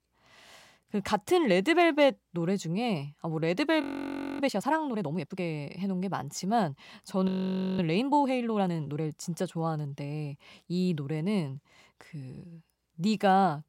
그, 같은 레드벨벳 노래 중에, 아 뭐, 레드벨벳이야, 사랑 노래 너무 예쁘게 해놓은 게 많지만, 저는 레인보우 헤일로라는 노래를 진짜 좋아하는데, 이 노래는, 그, 니가